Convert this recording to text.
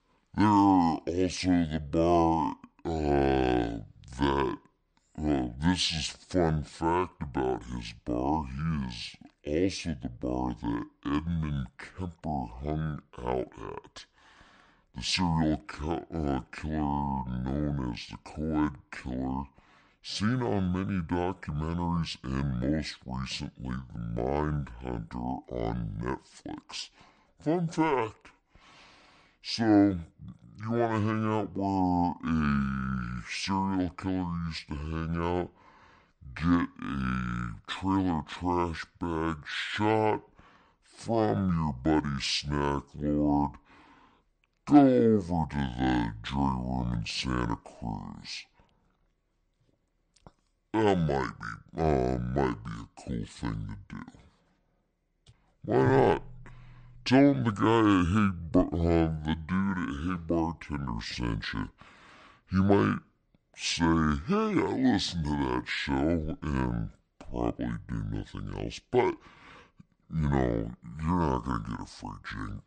They're also the bar uh, that, uh, this is fun fact about his bar. He is also the bar that Edmund Kemper hung out at. The serial co- uh, killer known as the Coed Killer, seen on many documentaries and most recently The Mind Hunter on Netflix. Fun fact! So, you want to hang out where a serial killer used to hang out? Get a trailer trash bag shot from your buddy Snack Lord. Go over to the jury room in Santa Cruz. That might be uh, might be a cool thing to do. Why not tell him the guy at hey Bar- uh, the dude at hey bartender sent you. He might say hey I listened to that show and probably do nothing else. But you know you're not going to get a free drink